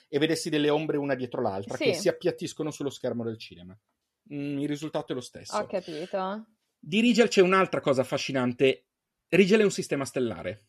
e vedessi delle ombre una dietro l'altra sì. che si appiattiscono sullo schermo del cinema. Mm, il risultato è lo stesso. Ho capito. Diriger c'è un'altra cosa affascinante... Rigel è un sistema stellare,